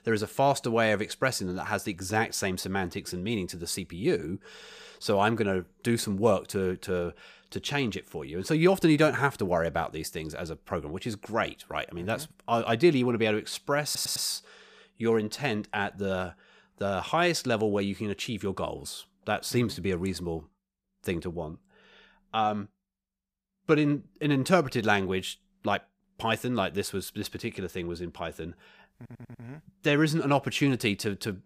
there is a faster way of expressing them that has the exact same semantics and meaning to the CPU. So I'm going to do some work to to to change it for you and so you often you don't have to worry about these things as a program which is great right i mean that's ideally you want to be able to express your intent at the the highest level where you can achieve your goals that seems to be a reasonable thing to want um but in an in interpreted language like python like this was this particular thing was in python Mm-hmm. There isn't an opportunity to to